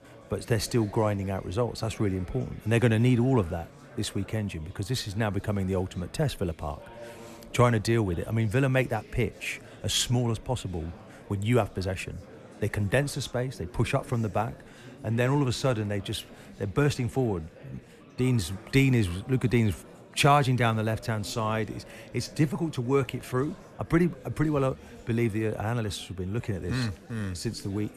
but they're still grinding out results. That's really important. And they're going to need all of that this weekend Jim, because this is now becoming the ultimate test, Villa Park, trying to deal with it. I mean, Villa make that pitch as small as possible when you have possession. They condense the space, they push up from the back, and then all of a sudden they just they're bursting forward. Dean's Dean is Luca Dean's is- Charging down the left hand side, it's, it's difficult to work it through. I pretty I pretty well believe the analysts have been looking at this mm, since the week,